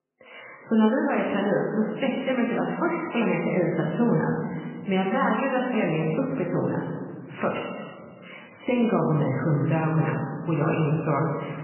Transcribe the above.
Så när vi var i Paris så sträckte jag mig till att först följa med till Eiffeltornet. Men jag vägrade att följa med upp i tornet först. Sen gav hon mig hundögonen och jag insåg